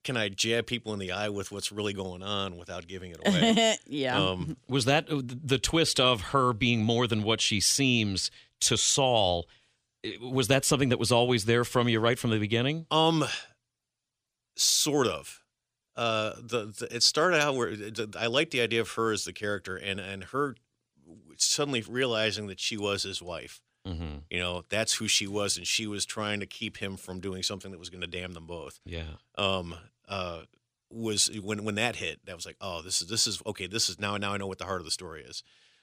can I jab people in the eye with what's really going on without giving it away? yeah, um, was that the twist of her being more than what she seems to Saul? Was that something that was always there from you, right from the beginning? Um, sort of. Uh, the, the it started out where I liked the idea of her as the character, and and her suddenly realizing that she was his wife. Mm-hmm. You know that's who she was, and she was trying to keep him from doing something that was going to damn them both. Yeah. Um. Uh. Was when, when that hit, that was like, oh, this is this is okay. This is now. Now I know what the heart of the story is.